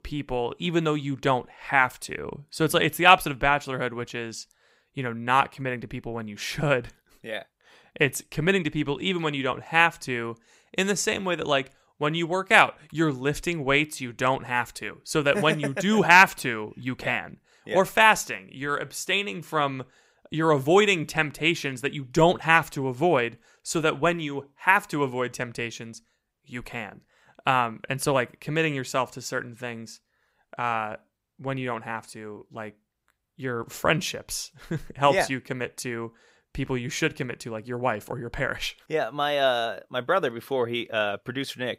people even though you don't have to so it's like it's the opposite of bachelorhood which is you know not committing to people when you should yeah it's committing to people even when you don't have to, in the same way that, like, when you work out, you're lifting weights you don't have to, so that when you do have to, you can. Yeah. Or fasting, you're abstaining from, you're avoiding temptations that you don't have to avoid, so that when you have to avoid temptations, you can. Um, and so, like, committing yourself to certain things uh, when you don't have to, like, your friendships helps yeah. you commit to people you should commit to like your wife or your parish yeah my, uh, my brother before he uh, producer